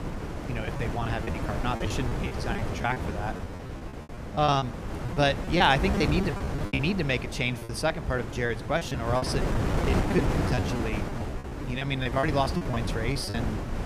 you know, if they want to have IndyCar or not. They shouldn't be designing the track for that. Um, but yeah, I think they need to they need to make a change for the second part of Jared's question, or else it it could potentially you know, I mean, they've already lost a points race and